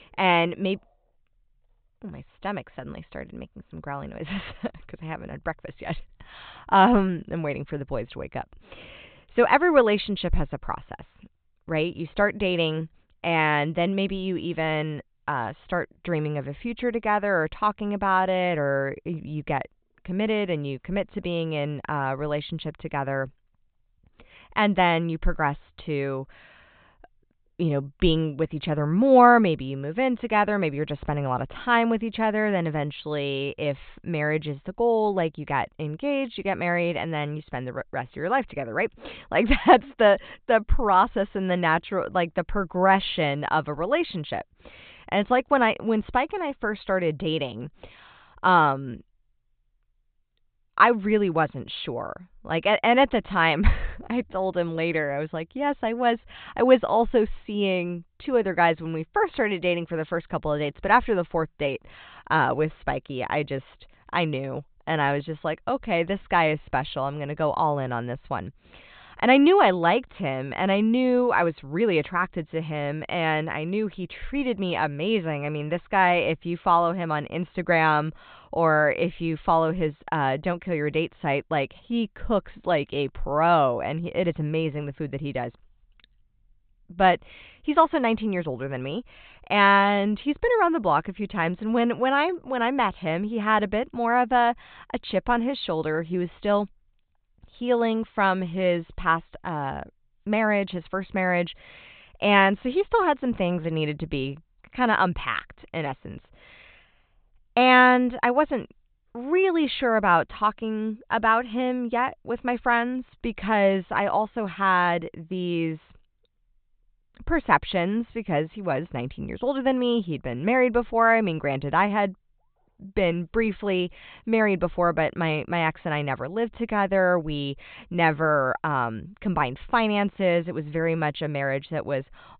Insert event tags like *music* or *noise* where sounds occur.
and maybe my stomach suddenly started making some growly noises because *laughs* I haven't had breakfast yet. Um, I'm waiting for the boys to wake up. So, every relationship has a process, right? You start dating, and then maybe you even uh, start dreaming of a future together or talking about it, or you get committed and you commit to being in a relationship together. And then you progress to you know being with each other more maybe you move in together maybe you're just spending a lot of time with each other then eventually if marriage is the goal like you get engaged you get married and then you spend the rest of your life together right like that's the the process and the natural like the progression of a relationship and it's like when i when spike and i first started dating um i really wasn't sure like and at the time *laughs* i told him later i was like yes i was i was also seeing two other guys when we first started dating for the first couple of dates but after the fourth date uh, with Spikey, i just i knew and i was just like okay this guy is special i'm going to go all in on this one and I knew I liked him, and I knew I was really attracted to him, and I knew he treated me amazing. I mean, this guy—if you follow him on Instagram, or if you follow his uh, "Don't Kill Your Date" site—like he cooks like a pro, and he, it is amazing the food that he does. But he's also 19 years older than me, and he's been around the block a few times. And when, when I when I met him, he had a bit more of a, a chip on his shoulder. He was still healing from his past uh marriage his first marriage and so he still had some things that needed to be kind of unpacked in essence and i wasn't really sure about talking about him yet with my friends because i also had these perceptions because he was 19 years older than me he'd been married before i mean granted i had been briefly married before, but my my ex and I never lived together. We never um, combined finances. It was very much a marriage that was